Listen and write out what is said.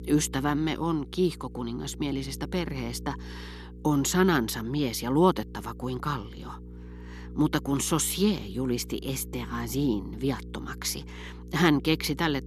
Ystävämme on kiihkokuningasmielisestä perheestä, on sanansa mies ja luotettava kuin kallio. Mutta kun Sosje julisti Esterazin viattomaksi, hän keksi tälle